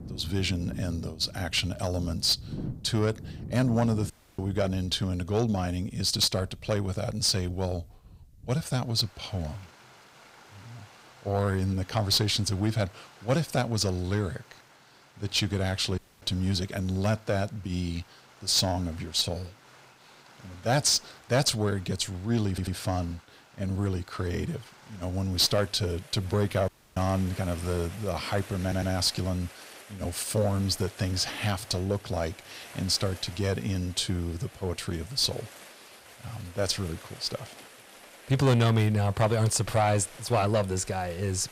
those vision and those action elements to it. And one of the that we've gotten into in gold mining is to start to play with that and say, well, what if that was a poem? You know Or in the conversations that we've had, what if that was a lyric that you could actually set to music and let that be, the song of your soul, and that's that's where it gets really fun and really creative. You know, when we start to to break out beyond kind of the the masculine you know, forms that things have to look like, and start to get into the poetry of the soul, um, that's really cool stuff. People who know me now probably aren't surprised. That's why I love this guy is